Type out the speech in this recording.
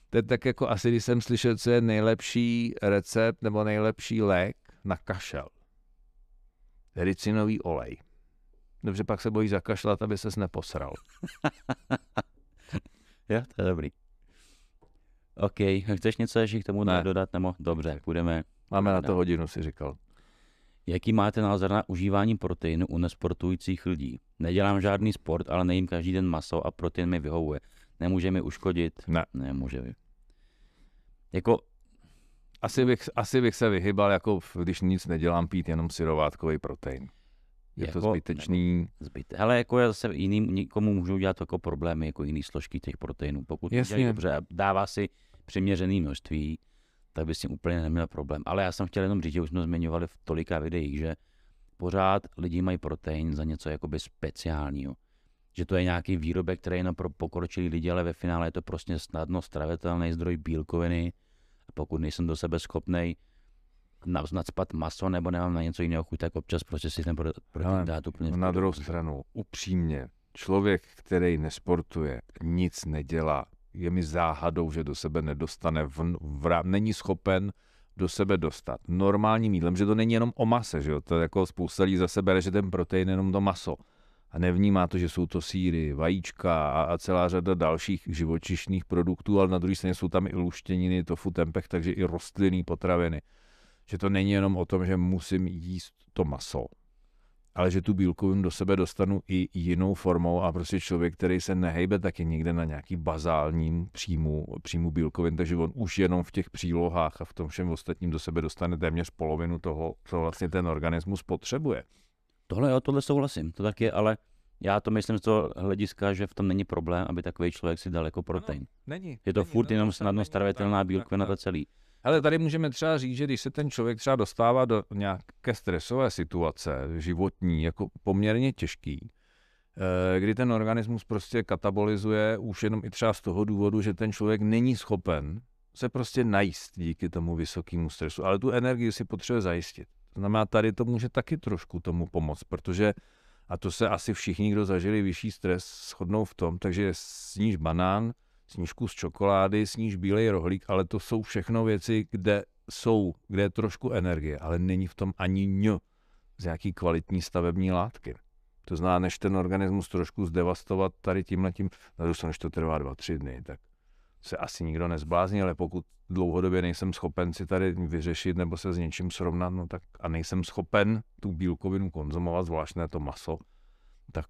Teď tak jako asi, když jsem slyšel, co je nejlepší recept nebo nejlepší lék na kašel ricinový olej. Dobře, pak se bojí zakašlat, aby ses neposral. jo, ja, to je dobrý. OK, chceš něco ještě k tomu ne. dodat? Nemo? Dobře, půjdeme. Máme dát, na to dát. hodinu, si říkal. Jaký máte názor na užívání proteinu u nesportujících lidí? Nedělám žádný sport, ale nejím každý den maso a protein mi vyhovuje. Nemůže mi uškodit? Ne. Nemůže Jako, asi bych, asi bych, se vyhybal, jako když nic nedělám, pít jenom syrovátkový protein. Je jako to zbytečný. Zbyt. Ale jako já zase jiným, nikomu můžou dělat jako problémy, jako jiný složky těch proteinů. Pokud dobře jako dává si přiměřený množství, tak by si úplně neměl problém. Ale já jsem chtěl jenom říct, že už jsme zmiňovali v tolika videích, že pořád lidi mají protein za něco speciálního. Že to je nějaký výrobek, který je jenom napr- lidi, ale ve finále je to prostě snadno stravitelný zdroj bílkoviny, pokud nejsem do sebe schopný navznat spat maso, nebo nemám na něco jiného chuť, tak občas prostě si nebudu dát úplně. Na druhou stranu, upřímně, člověk, který nesportuje, nic nedělá, je mi záhadou, že do sebe nedostane, v, v není schopen do sebe dostat normálním jídlem, že to není jenom o mase, že jo, to je jako spousta lidí zase že ten protein jenom do maso a nevnímá to, že jsou to síry, vajíčka a celá řada dalších živočišných produktů, ale na druhé straně jsou tam i luštěniny, tofu, tempech, takže i rostlinné potraviny. Že to není jenom o tom, že musím jíst to maso, ale že tu bílkovinu do sebe dostanu i jinou formou a prostě člověk, který se nehejbe taky někde na nějaký bazálním příjmu, příjmu bílkovin, takže on už jenom v těch přílohách a v tom všem ostatním do sebe dostane téměř polovinu toho, co vlastně ten organismus potřebuje. Tohle, jo, tohle souhlasím, to tak je, ale já to myslím z toho hlediska, že v tom není problém, aby takový člověk si dal jako protein. Ano, není, je to není, furt není, jenom snadno starovětelná bílkovina na to celý. Ale tady můžeme třeba říct, že když se ten člověk třeba dostává do nějaké stresové situace, životní, jako poměrně těžký, kdy ten organismus prostě katabolizuje už jenom i třeba z toho důvodu, že ten člověk není schopen se prostě najíst díky tomu vysokému stresu, ale tu energii si potřebuje zajistit znamená, tady to může taky trošku tomu pomoct, protože, a to se asi všichni, kdo zažili vyšší stres, shodnou v tom, takže sníž banán, snížku z čokolády, sníž bílej rohlík, ale to jsou všechno věci, kde jsou, kde je trošku energie, ale není v tom ani ň něj, z nějaký kvalitní stavební látky. To zná, než ten organismus trošku zdevastovat tady tímhle tím, na to, to trvá dva, tři dny, tak se asi nikdo nezblázní, ale pokud dlouhodobě nejsem schopen si tady vyřešit nebo se s něčím srovnat, no tak a nejsem schopen tu bílkovinu konzumovat, zvláštně to maso,